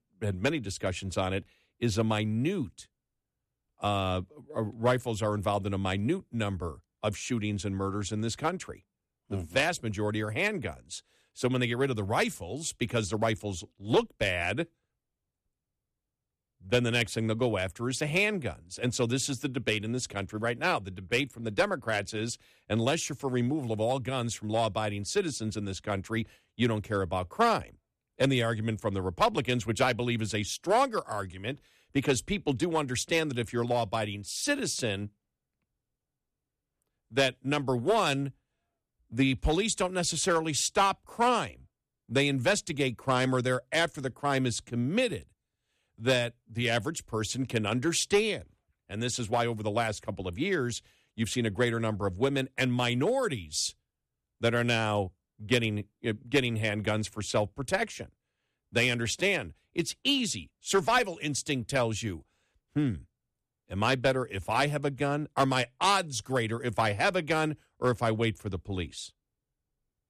had many discussions on it is a minute uh, rifles are involved in a minute number of shootings and murders in this country. The mm-hmm. vast majority are handguns. So, when they get rid of the rifles because the rifles look bad, then the next thing they'll go after is the handguns. And so, this is the debate in this country right now. The debate from the Democrats is unless you're for removal of all guns from law abiding citizens in this country, you don't care about crime. And the argument from the Republicans, which I believe is a stronger argument, because people do understand that if you're a law abiding citizen, that number one, the police don't necessarily stop crime. They investigate crime, or they're after the crime is committed, that the average person can understand. And this is why, over the last couple of years, you've seen a greater number of women and minorities that are now getting getting handguns for self protection they understand it's easy survival instinct tells you hmm am i better if i have a gun are my odds greater if i have a gun or if i wait for the police